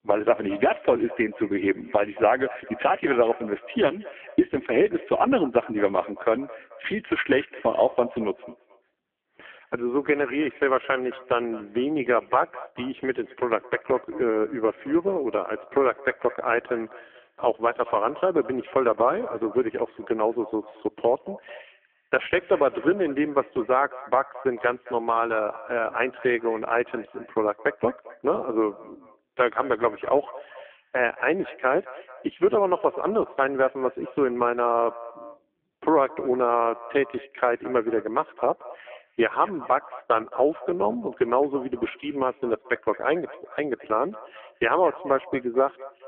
weil es einfach nicht wertvoll ist, den zu beheben. Weil ich sage, die Zeit, die wir darauf investieren, ist im Verhältnis zu anderen Sachen, die wir machen können, viel zu schlecht von Aufwand zu nutzen. Also so generiere ich sehr wahrscheinlich dann weniger Bugs, die ich mit ins Product Backlog äh, überführe oder als Product-Backlog-Item auch weiter vorantreibe, bin ich voll dabei, also würde ich auch so genauso so supporten. Da steckt aber drin, in dem, was du sagst, Bugs sind ganz normale äh, Einträge und Items im Product Backlog. Ne? Also da haben wir, glaube ich, auch äh, Einigkeit. Ich würde aber noch was anderes reinwerfen, was ich so in meiner Product Owner-Tätigkeit immer wieder gemacht habe. Wir haben Bugs dann aufgenommen und genauso wie du beschrieben hast, in das Backlog einge- eingeplant. Wir haben aber zum Beispiel gesagt,